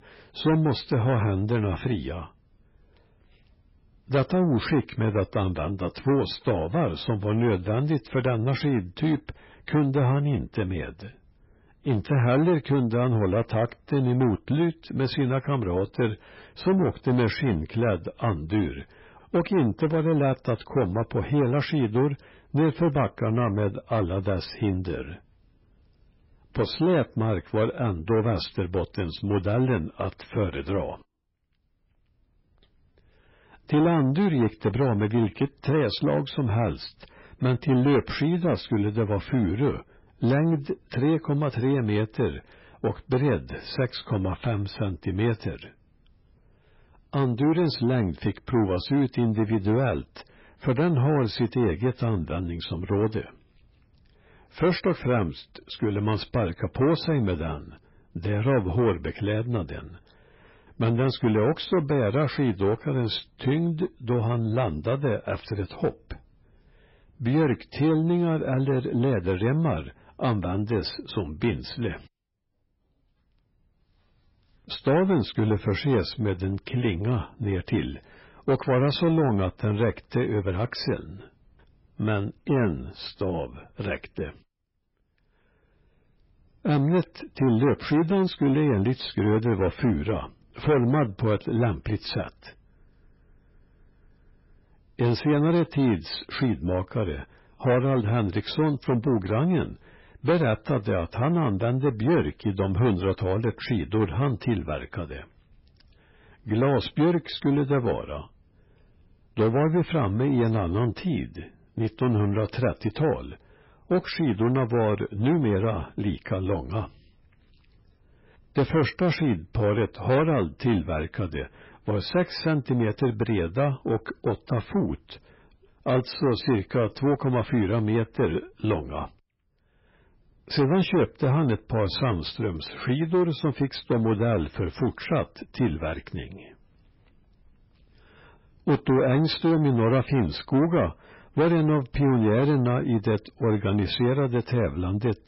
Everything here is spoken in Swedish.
som måste ha händerna fria. Detta oskick med att använda två stavar som var nödvändigt för denna skidtyp kunde han inte med. Inte heller kunde han hålla takten i motlut med sina kamrater som åkte med skinklädd andur och inte var det lätt att komma på hela skidor nedför backarna med alla dess hinder. På slät mark var ändå Västerbottens modellen att föredra. Till andur gick det bra med vilket träslag som helst, men till löpskida skulle det vara furu, längd 3,3 meter och bredd 6,5 centimeter. Andurens längd fick provas ut individuellt, för den har sitt eget användningsområde. Först och främst skulle man sparka på sig med den, därav hårbeklädnaden. Men den skulle också bära skidåkarens tyngd då han landade efter ett hopp. Björktelningar eller läderremmar användes som binsle. Staven skulle förses med en klinga ner till och vara så lång att den räckte över axeln men en stav räckte. Ämnet till löpskidan skulle enligt Skröder vara fura formad på ett lämpligt sätt. En senare tids skidmakare, Harald Henriksson från Bograngen berättade att han använde björk i de hundratalet skidor han tillverkade. Glasbjörk skulle det vara. Då var vi framme i en annan tid 1930-tal och skidorna var numera lika långa. Det första skidparet Harald tillverkade var 6 cm breda och 8 fot, alltså cirka 2,4 meter långa. Sedan köpte han ett par Sandströms skidor som fick stå modell för fortsatt tillverkning. Otto Engström i Norra Finnskoga var en av pionjärerna i det organiserade tävlandet